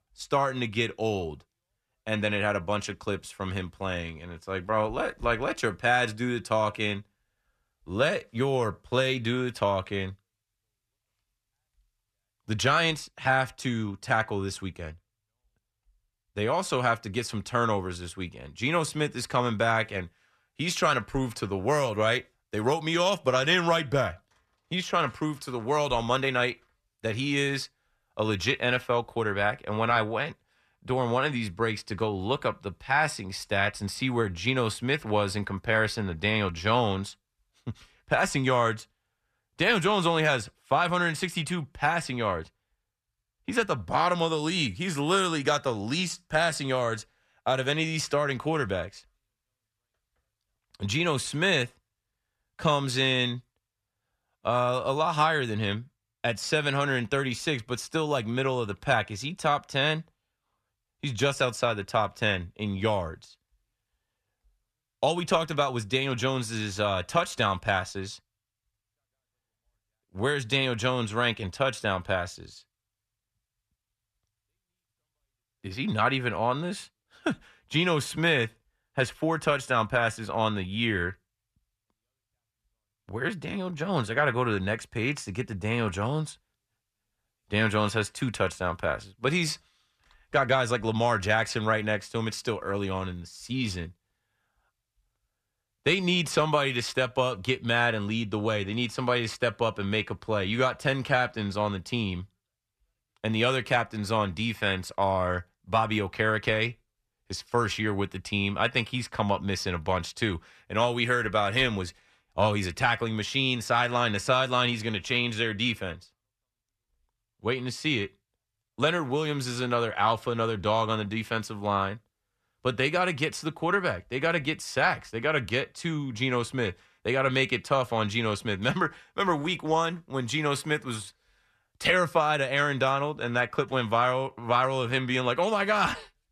starting to get old and then it had a bunch of clips from him playing and it's like bro let like let your pads do the talking let your play do the talking the giants have to tackle this weekend they also have to get some turnovers this weekend. Geno Smith is coming back and he's trying to prove to the world, right? They wrote me off, but I didn't write back. He's trying to prove to the world on Monday night that he is a legit NFL quarterback. And when I went during one of these breaks to go look up the passing stats and see where Geno Smith was in comparison to Daniel Jones' passing yards, Daniel Jones only has 562 passing yards. He's at the bottom of the league. He's literally got the least passing yards out of any of these starting quarterbacks. And Geno Smith comes in uh, a lot higher than him at 736, but still like middle of the pack. Is he top 10? He's just outside the top 10 in yards. All we talked about was Daniel Jones's uh, touchdown passes. Where's Daniel Jones' rank in touchdown passes? Is he not even on this? Geno Smith has four touchdown passes on the year. Where's Daniel Jones? I got to go to the next page to get to Daniel Jones. Daniel Jones has two touchdown passes, but he's got guys like Lamar Jackson right next to him. It's still early on in the season. They need somebody to step up, get mad, and lead the way. They need somebody to step up and make a play. You got 10 captains on the team, and the other captains on defense are. Bobby Okereke, his first year with the team, I think he's come up missing a bunch too. And all we heard about him was, "Oh, he's a tackling machine, sideline to sideline. He's going to change their defense." Waiting to see it. Leonard Williams is another alpha, another dog on the defensive line. But they got to get to the quarterback. They got to get sacks. They got to get to Geno Smith. They got to make it tough on Geno Smith. Remember, remember week one when Geno Smith was terrified of Aaron Donald and that clip went viral viral of him being like oh my god